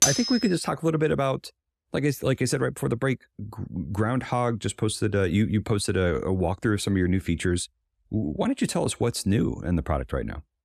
I think we could just talk a little bit about, like I, like I said right before the break, G- Groundhog just posted, a, you, you posted a, a walkthrough of some of your new features why don't you tell us what's new in the product right now